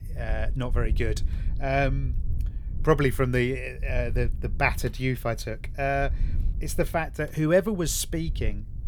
uh, not very good, um, probably from the, uh, the the battered youth I took, uh, it's the fact that whoever was speaking,